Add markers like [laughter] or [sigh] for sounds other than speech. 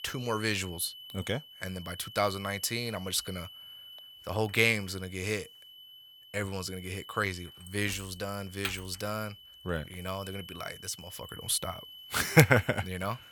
two more visuals. Okay. And then by 2019, I'm just gonna the whole game's gonna get hit. Everyone's gonna get hit crazy. Visuals done. Visuals done. Right. You know they're gonna be like this. Motherfucker, don't stop. [laughs] you know.